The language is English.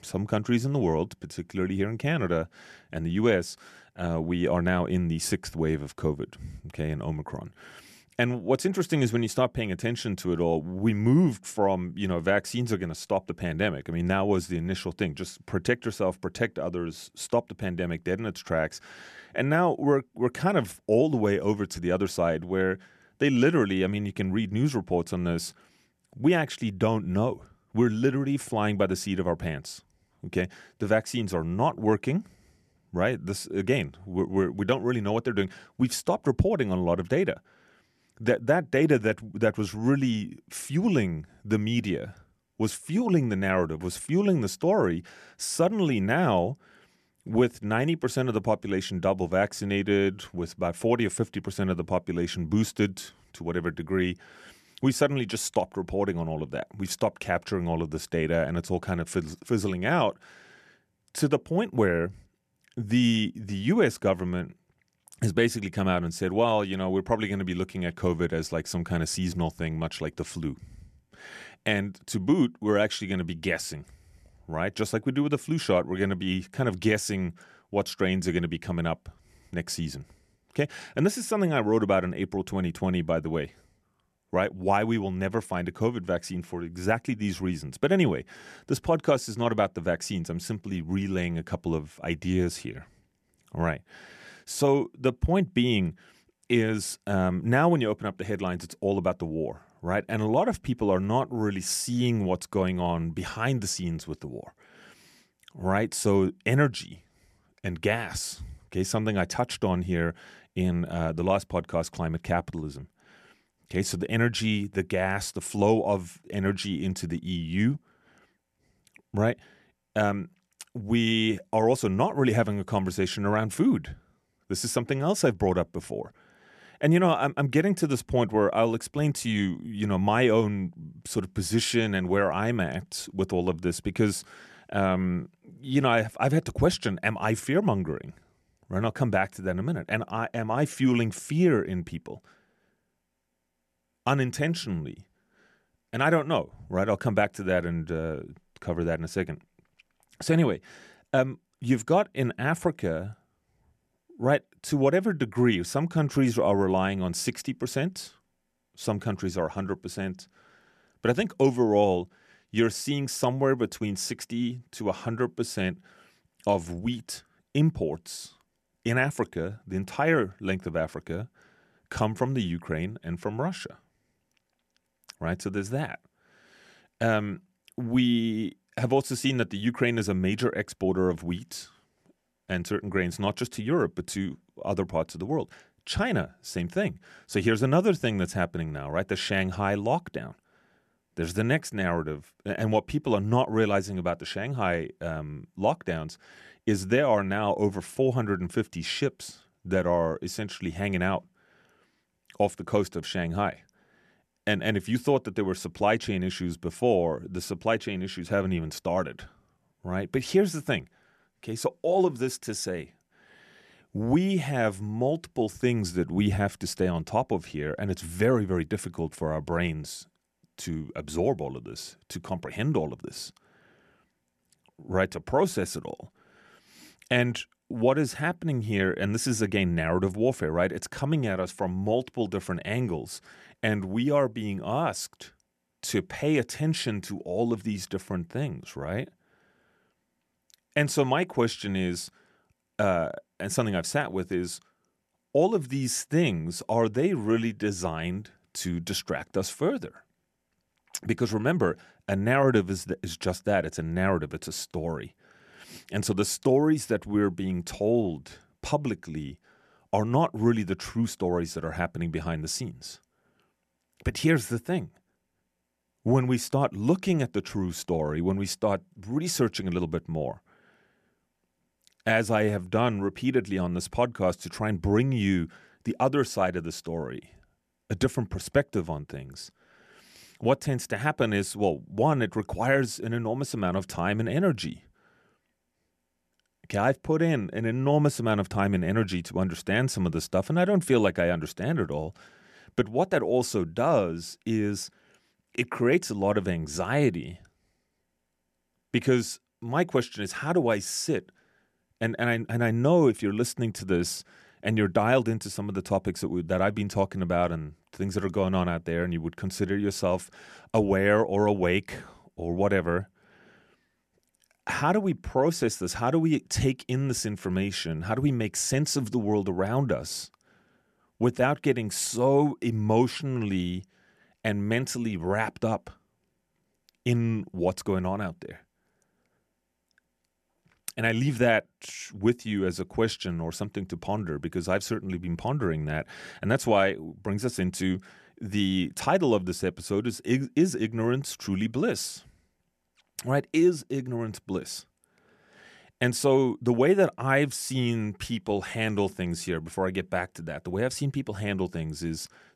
some countries in the world, particularly here in Canada and the U.S., uh, we are now in the sixth wave of COVID, okay, and Omicron. And what's interesting is when you start paying attention to it all, we moved from, you know, vaccines are going to stop the pandemic. I mean, that was the initial thing. Just protect yourself, protect others, stop the pandemic dead in its tracks. And now we're, we're kind of all the way over to the other side where they literally, I mean, you can read news reports on this. We actually don't know. We're literally flying by the seat of our pants. Okay. The vaccines are not working, right? This, Again, we're, we're, we don't really know what they're doing. We've stopped reporting on a lot of data. That, that data that that was really fueling the media, was fueling the narrative, was fueling the story, suddenly now, with 90% of the population double vaccinated, with about 40 or 50% of the population boosted to whatever degree, we suddenly just stopped reporting on all of that. We stopped capturing all of this data, and it's all kind of fizzling out to the point where the the US government has basically come out and said well you know we're probably going to be looking at covid as like some kind of seasonal thing much like the flu and to boot we're actually going to be guessing right just like we do with a flu shot we're going to be kind of guessing what strains are going to be coming up next season okay and this is something i wrote about in april 2020 by the way right why we will never find a covid vaccine for exactly these reasons but anyway this podcast is not about the vaccines i'm simply relaying a couple of ideas here all right so, the point being is um, now when you open up the headlines, it's all about the war, right? And a lot of people are not really seeing what's going on behind the scenes with the war, right? So, energy and gas, okay, something I touched on here in uh, the last podcast, climate capitalism. Okay, so the energy, the gas, the flow of energy into the EU, right? Um, we are also not really having a conversation around food. This is something else i've brought up before, and you know i I'm, I'm getting to this point where i'll explain to you you know my own sort of position and where I'm at with all of this because um you know I've, I've had to question am i fear mongering and right? i'll come back to that in a minute and i am I fueling fear in people unintentionally and i don't know right i'll come back to that and uh, cover that in a second so anyway um you've got in Africa right to whatever degree some countries are relying on 60% some countries are 100% but i think overall you're seeing somewhere between 60 to 100% of wheat imports in africa the entire length of africa come from the ukraine and from russia right so there's that um, we have also seen that the ukraine is a major exporter of wheat and certain grains not just to Europe but to other parts of the world. China, same thing. So here's another thing that's happening now, right? The Shanghai lockdown. There's the next narrative. And what people are not realizing about the Shanghai um, lockdowns is there are now over 450 ships that are essentially hanging out off the coast of Shanghai. And, and if you thought that there were supply chain issues before, the supply chain issues haven't even started, right? But here's the thing. Okay so all of this to say we have multiple things that we have to stay on top of here and it's very very difficult for our brains to absorb all of this to comprehend all of this right to process it all and what is happening here and this is again narrative warfare right it's coming at us from multiple different angles and we are being asked to pay attention to all of these different things right and so, my question is, uh, and something I've sat with is, all of these things, are they really designed to distract us further? Because remember, a narrative is, the, is just that. It's a narrative, it's a story. And so, the stories that we're being told publicly are not really the true stories that are happening behind the scenes. But here's the thing when we start looking at the true story, when we start researching a little bit more, As I have done repeatedly on this podcast to try and bring you the other side of the story, a different perspective on things, what tends to happen is well, one, it requires an enormous amount of time and energy. Okay, I've put in an enormous amount of time and energy to understand some of this stuff, and I don't feel like I understand it all. But what that also does is it creates a lot of anxiety. Because my question is, how do I sit? And, and, I, and I know if you're listening to this and you're dialed into some of the topics that, we, that I've been talking about and things that are going on out there, and you would consider yourself aware or awake or whatever, how do we process this? How do we take in this information? How do we make sense of the world around us without getting so emotionally and mentally wrapped up in what's going on out there? and i leave that with you as a question or something to ponder because i've certainly been pondering that and that's why it brings us into the title of this episode is is ignorance truly bliss right is ignorance bliss and so the way that i've seen people handle things here before i get back to that the way i've seen people handle things is